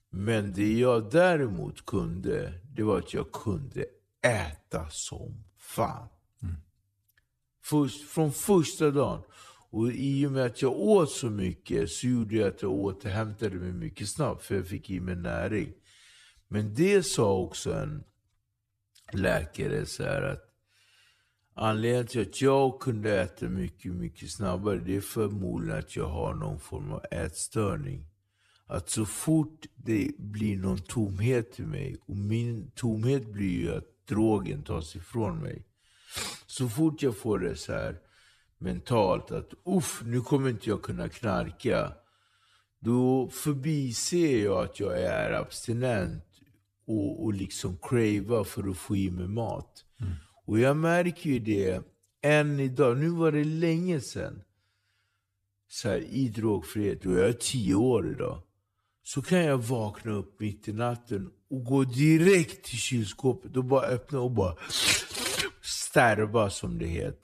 Men det jag däremot kunde, det var att jag kunde äta som fan. Mm. För, från första dagen. Och i och med att jag åt så mycket så gjorde jag att jag återhämtade mig mycket snabbt. För jag fick i min näring. Men det sa också en läkare så här att anledningen till att jag kunde äta mycket, mycket snabbare det är förmodligen att jag har någon form av ätstörning. Att så fort det blir någon tomhet i mig, och min tomhet blir ju att drogen tar sig ifrån mig. Så fort jag får det så här mentalt att Uff, nu kommer inte jag kunna knarka. Då förbi ser jag att jag är abstinent och, och liksom krävar för att få i mig mat. Mm. Och jag märker ju det än idag, nu var det länge sedan. Så här i drogfrihet, och jag är tio år idag. Så kan jag vakna upp mitt i natten och gå direkt till kylskåpet och bara öppna och bara stärva som det